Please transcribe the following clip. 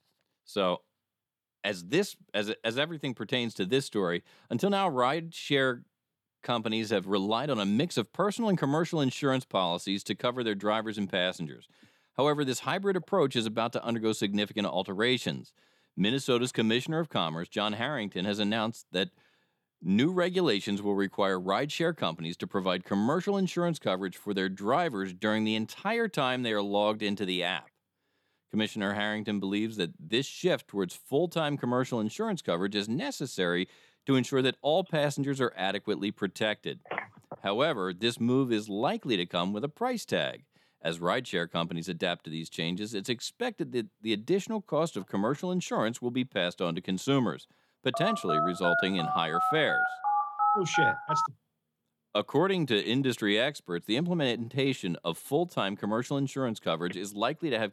so as this as as everything pertains to this story until now ride share companies have relied on a mix of personal and commercial insurance policies to cover their drivers and passengers However, this hybrid approach is about to undergo significant alterations. Minnesota's Commissioner of Commerce, John Harrington, has announced that new regulations will require rideshare companies to provide commercial insurance coverage for their drivers during the entire time they are logged into the app. Commissioner Harrington believes that this shift towards full time commercial insurance coverage is necessary to ensure that all passengers are adequately protected. However, this move is likely to come with a price tag. As rideshare companies adapt to these changes, it's expected that the additional cost of commercial insurance will be passed on to consumers, potentially resulting in higher fares. No That's the- According to industry experts, the implementation of full time commercial insurance coverage is likely to